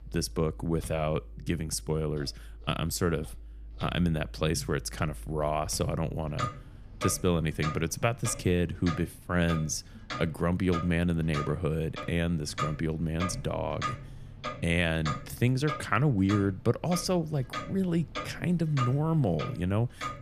this book without giving spoilers i'm sort of i'm in that place where it's kind of raw so i don't want to spill anything but it's about this kid who befriends a grumpy old man in the neighborhood and this grumpy old man's dog and things are kind of weird but also like really kind of normal you know